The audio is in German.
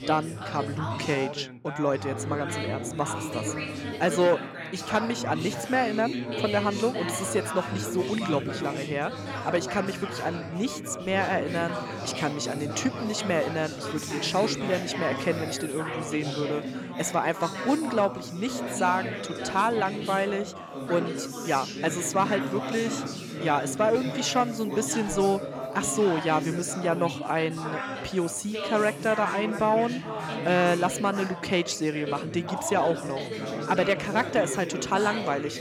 dann kam Luke Cage. Und Leute, jetzt mal ganz im Ernst, was ist das? Also, ich kann mich an nichts mehr erinnern. Von der Handlung und es ist jetzt noch nicht so unglaublich lange her, aber ich kann mich wirklich an nichts mehr erinnern, ich kann mich an den Typen nicht mehr erinnern, ich würde den Schauspieler nicht mehr erkennen, wenn ich den irgendwo sehen würde, es war einfach unglaublich nichts sagen, total langweilig und ja, also es war halt wirklich, ja, es war irgendwie schon so ein bisschen so, ach so, ja, wir müssen ja noch einen POC-Charakter da einbauen. Äh, lass mal eine Luke Cage-Serie machen. Den gibt's ja auch noch. Aber der Charakter ist halt total langweilig.